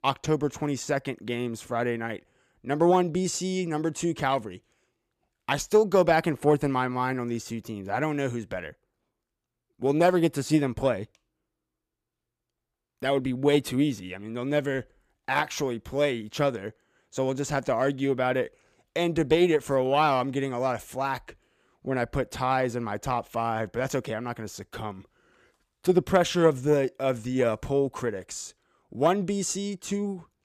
october 22nd games friday night number one bc number two calvary i still go back and forth in my mind on these two teams i don't know who's better we'll never get to see them play that would be way too easy. I mean, they'll never actually play each other, so we'll just have to argue about it and debate it for a while. I'm getting a lot of flack when I put ties in my top five, but that's okay. I'm not going to succumb to the pressure of the of the uh, poll critics. One BC, two